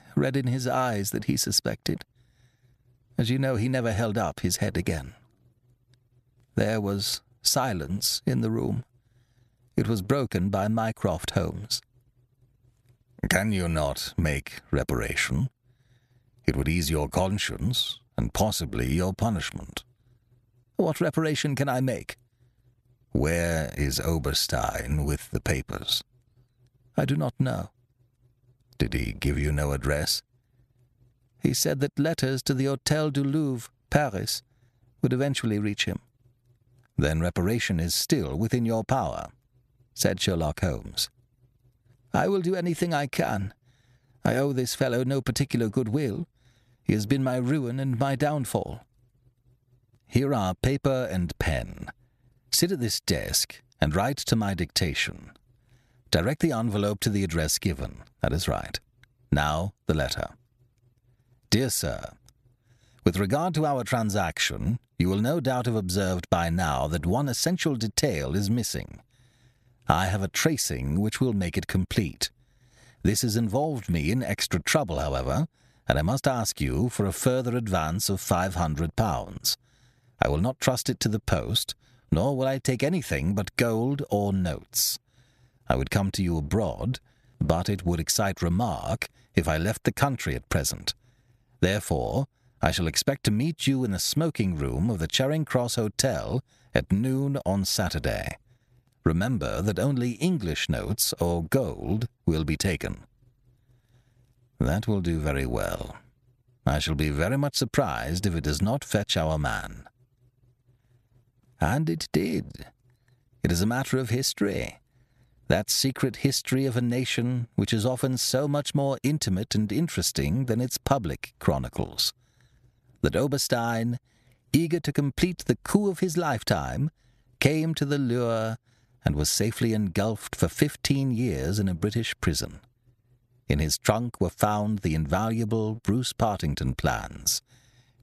read in his eyes that he suspected. As you know, he never held up his head again. There was silence in the room. It was broken by Mycroft Holmes. "Can you not make reparation? It would ease your conscience and possibly your punishment. What reparation can I make? Where is Oberstein with the papers? I do not know. Did he give you no address? He said that letters to the Hotel du Louvre, Paris, would eventually reach him. Then reparation is still within your power, said Sherlock Holmes. I will do anything I can. I owe this fellow no particular goodwill. He has been my ruin and my downfall. Here are paper and pen. Sit at this desk and write to my dictation. Direct the envelope to the address given. That is right. Now, the letter. Dear Sir, With regard to our transaction, you will no doubt have observed by now that one essential detail is missing. I have a tracing which will make it complete. This has involved me in extra trouble, however, and I must ask you for a further advance of five hundred pounds. I will not trust it to the post. Nor will I take anything but gold or notes. I would come to you abroad, but it would excite remark if I left the country at present. Therefore, I shall expect to meet you in the smoking room of the Charing Cross Hotel at noon on Saturday. Remember that only English notes or gold will be taken. That will do very well. I shall be very much surprised if it does not fetch our man. And it did. It is a matter of history, that secret history of a nation which is often so much more intimate and interesting than its public chronicles, that Oberstein, eager to complete the coup of his lifetime, came to the lure and was safely engulfed for fifteen years in a British prison. In his trunk were found the invaluable Bruce Partington plans,